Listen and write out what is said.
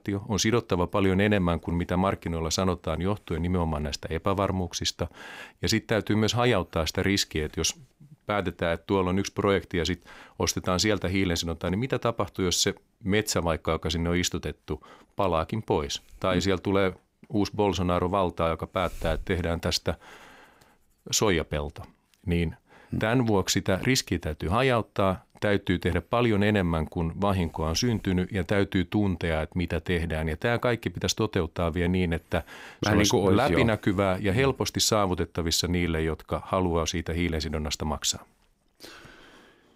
on sidottava paljon enemmän kuin mitä markkinoilla sanotaan johtuen nimenomaan näistä epävarmuuksista. Ja sitten täytyy myös hajauttaa sitä riskiä, että jos päätetään, että tuolla on yksi projekti ja sitten ostetaan sieltä hiilen sanotaan, niin mitä tapahtuu, jos se metsä vaikka, joka sinne on istutettu, palaakin pois? Tai mm. sieltä tulee uusi Bolsonaro-valtaa, joka päättää, että tehdään tästä sojapelto. niin... Mm. Tämän vuoksi sitä riskiä täytyy hajauttaa, Täytyy tehdä paljon enemmän, kuin vahinkoa on syntynyt, ja täytyy tuntea, että mitä tehdään. Tämä kaikki pitäisi toteuttaa vielä niin, että Mä se on läpinäkyvää ja helposti saavutettavissa niille, jotka haluavat siitä hiilensidonnasta maksaa.